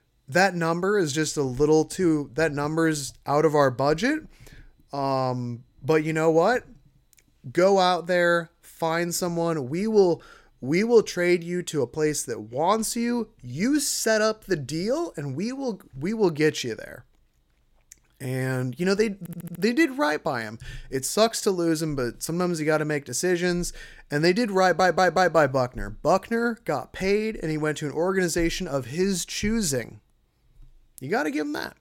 that number is just a little too that number's out of our budget um but you know what go out there find someone we will we will trade you to a place that wants you you set up the deal and we will we will get you there and you know they, they did right by him it sucks to lose him but sometimes you gotta make decisions and they did right by buckner buckner got paid and he went to an organization of his choosing you gotta give him that